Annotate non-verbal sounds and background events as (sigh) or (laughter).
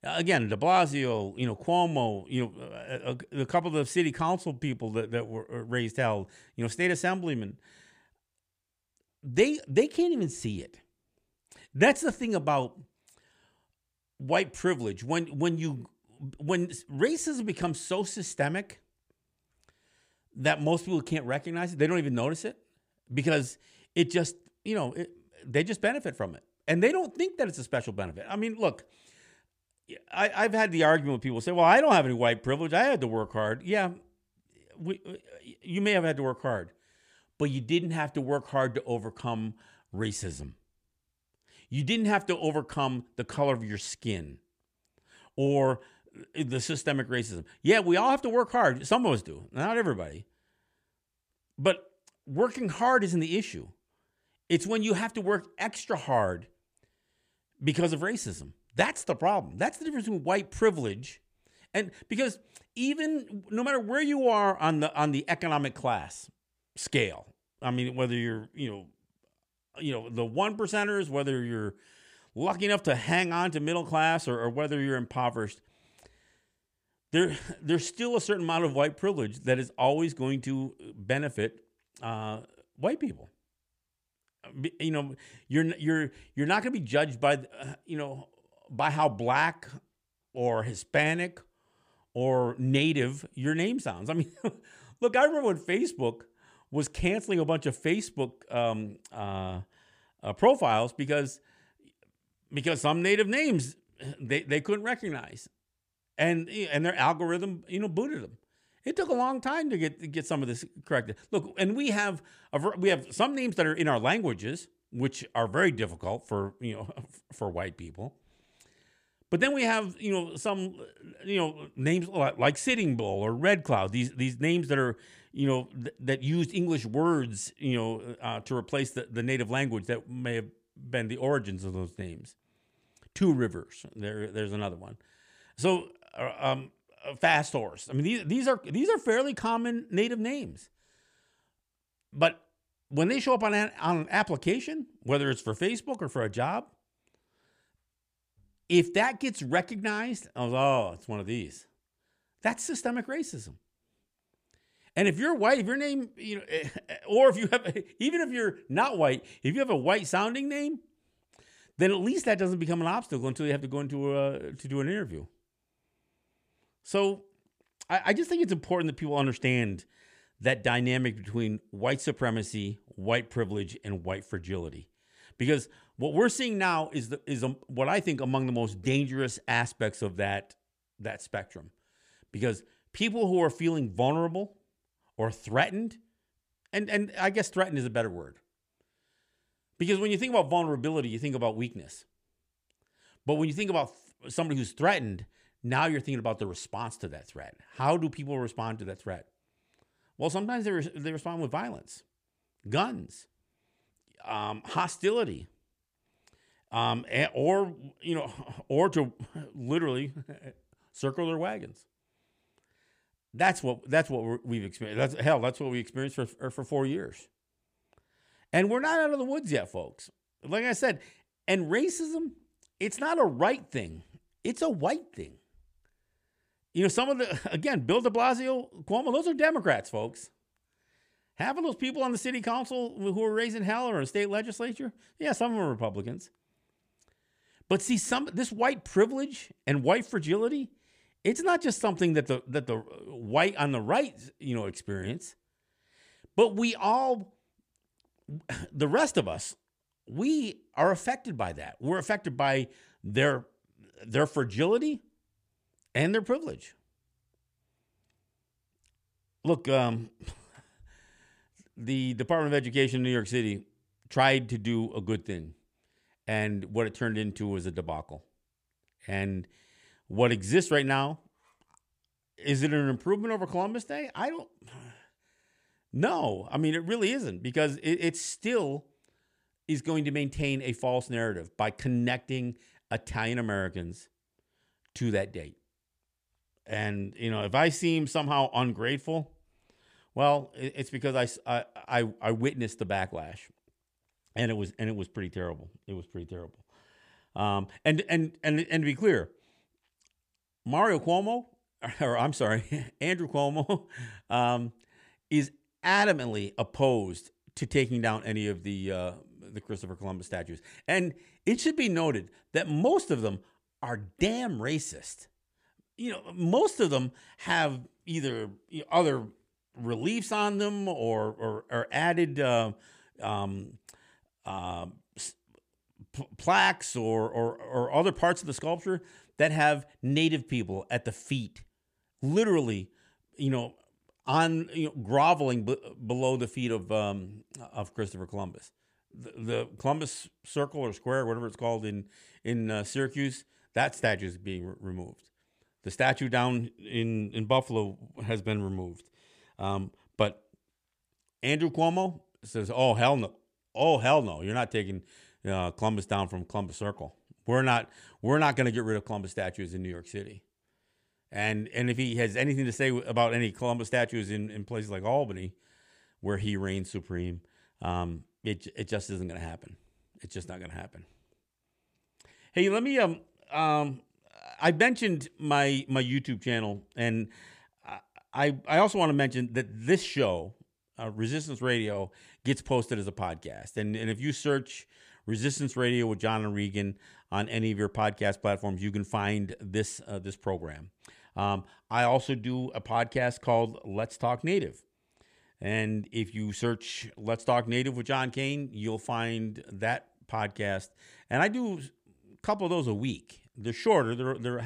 again de Blasio you know Cuomo you know a, a couple of the city council people that, that were raised hell you know state assemblymen they they can't even see it that's the thing about white privilege when when you when racism becomes so systemic that most people can't recognize it they don't even notice it because it just you know it they just benefit from it. And they don't think that it's a special benefit. I mean, look, I, I've had the argument with people who say, well, I don't have any white privilege. I had to work hard. Yeah, we, we, you may have had to work hard, but you didn't have to work hard to overcome racism. You didn't have to overcome the color of your skin or the systemic racism. Yeah, we all have to work hard. Some of us do, not everybody. But working hard isn't the issue. It's when you have to work extra hard because of racism. That's the problem. That's the difference between white privilege, and because even no matter where you are on the on the economic class scale, I mean whether you're you know you know the one percenters, whether you're lucky enough to hang on to middle class, or, or whether you're impoverished, there there's still a certain amount of white privilege that is always going to benefit uh, white people. You know, you're you're you're not gonna be judged by uh, you know by how black or Hispanic or Native your name sounds. I mean, (laughs) look, I remember when Facebook was canceling a bunch of Facebook um, uh, uh, profiles because because some Native names they they couldn't recognize and and their algorithm you know booted them. It took a long time to get to get some of this corrected. Look, and we have a ver- we have some names that are in our languages, which are very difficult for you know for white people. But then we have you know some you know names li- like Sitting Bull or Red Cloud. These these names that are you know th- that use English words you know uh, to replace the, the native language that may have been the origins of those names. Two rivers. There, there's another one. So. Um, Fast horse. I mean these, these are these are fairly common native names, but when they show up on an, on an application, whether it's for Facebook or for a job, if that gets recognized, as, oh, it's one of these. That's systemic racism. And if you're white, if your name, you know, or if you have, even if you're not white, if you have a white sounding name, then at least that doesn't become an obstacle until you have to go into a to do an interview. So, I, I just think it's important that people understand that dynamic between white supremacy, white privilege, and white fragility. Because what we're seeing now is, the, is what I think among the most dangerous aspects of that, that spectrum. Because people who are feeling vulnerable or threatened, and, and I guess threatened is a better word. Because when you think about vulnerability, you think about weakness. But when you think about th- somebody who's threatened, now you're thinking about the response to that threat. how do people respond to that threat? well, sometimes they, re- they respond with violence. guns, um, hostility, um, and, or, you know, or to literally (laughs) circle their wagons. that's what, that's what we've experienced. That's, hell, that's what we experienced for, for four years. and we're not out of the woods yet, folks. like i said, and racism, it's not a right thing. it's a white thing. You know, some of the again, Bill de Blasio, Cuomo, those are Democrats, folks. Half those people on the city council who are raising hell or in state legislature, yeah, some of them are Republicans. But see, some this white privilege and white fragility, it's not just something that the, that the white on the right, you know, experience. But we all the rest of us, we are affected by that. We're affected by their their fragility. And their privilege. Look, um, (laughs) the Department of Education in New York City tried to do a good thing. And what it turned into was a debacle. And what exists right now is it an improvement over Columbus Day? I don't know. I mean, it really isn't because it, it still is going to maintain a false narrative by connecting Italian Americans to that date. And, you know, if I seem somehow ungrateful, well, it's because I, I, I witnessed the backlash and it was and it was pretty terrible. It was pretty terrible. Um, and, and and and to be clear, Mario Cuomo or I'm sorry, (laughs) Andrew Cuomo um, is adamantly opposed to taking down any of the uh, the Christopher Columbus statues. And it should be noted that most of them are damn racist. You know, most of them have either you know, other reliefs on them or, or, or added uh, um, uh, p- plaques or, or, or other parts of the sculpture that have native people at the feet, literally, you know, on, you know groveling b- below the feet of, um, of Christopher Columbus. The, the Columbus Circle or Square, whatever it's called in, in uh, Syracuse, that statue is being re- removed. The statue down in, in Buffalo has been removed, um, but Andrew Cuomo says, "Oh hell no! Oh hell no! You're not taking uh, Columbus down from Columbus Circle. We're not. We're not going to get rid of Columbus statues in New York City. And and if he has anything to say about any Columbus statues in, in places like Albany, where he reigns supreme, um, it it just isn't going to happen. It's just not going to happen. Hey, let me um." um I mentioned my, my YouTube channel, and I I also want to mention that this show, uh, Resistance Radio, gets posted as a podcast. And and if you search Resistance Radio with John and Regan on any of your podcast platforms, you can find this uh, this program. Um, I also do a podcast called Let's Talk Native, and if you search Let's Talk Native with John Kane, you'll find that podcast. And I do a couple of those a week. They're shorter. They're, they're a